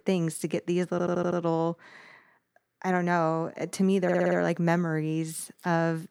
things to get these little, I don't know, to me, they're like memories of